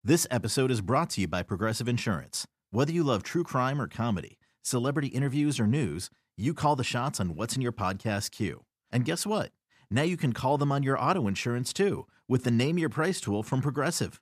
This episode is brought to you by Progressive Insurance. Whether you love true crime or comedy, celebrity interviews or news, you call the shots on what's in your podcast queue. And guess what? Now you can call them on your auto insurance too with the Name Your Price tool from Progressive.